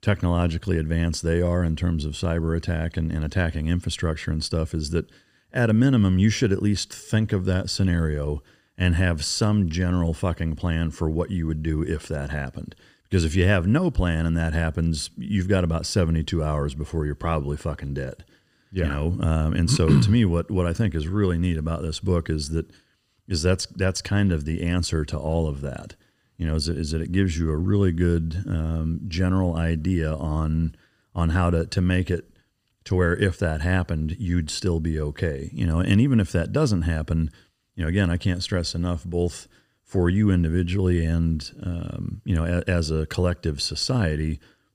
technologically advanced they are in terms of cyber attack and, and attacking infrastructure and stuff is that at a minimum you should at least think of that scenario and have some general fucking plan for what you would do if that happened. Because if you have no plan and that happens, you've got about 72 hours before you're probably fucking dead, yeah. you know? Um, and so to me, what, what I think is really neat about this book is that is that's, that's kind of the answer to all of that, you know, is, it, is that it gives you a really good um, general idea on, on how to, to make it, to where if that happened you'd still be okay you know and even if that doesn't happen you know again i can't stress enough both for you individually and um, you know a, as a collective society